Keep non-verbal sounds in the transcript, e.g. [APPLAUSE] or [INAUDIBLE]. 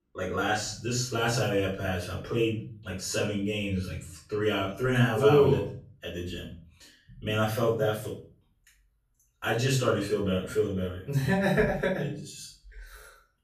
like last this last Saturday I pass I played like seven games, like three hour, three and a half Ooh. hours at the, at the gym. Man, I felt that for. I just started feeling be- feeling better. You know? [LAUGHS] it just